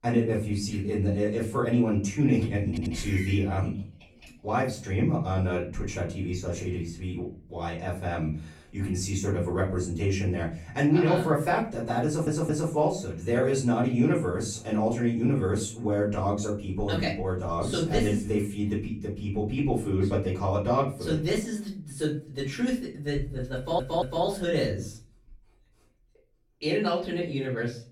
and if you see in the if for anyone tuning in to the um live stream on uh, twitch.tv slash yfM you can see sort of a representation there and we know uh, for a fact that that is a falsehood there is not a universe an alternate universe where dogs are people and okay. people are dogs so and they, is... they feed the, pe- the people people food so, but they call it dog food so this is the, so the truth the, the, the falsehood is in an alternate universe